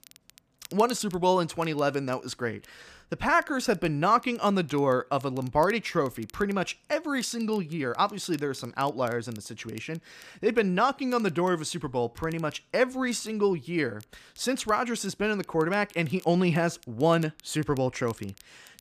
won a Super Bowl in 2011. That was great. The Packers have been knocking on the door of a Lombardi trophy pretty much every single year. Obviously, there are some outliers in the situation. They've been knocking on the door of a Super Bowl pretty much every single year since Rodgers has been in the quarterback and he only has one Super Bowl trophy.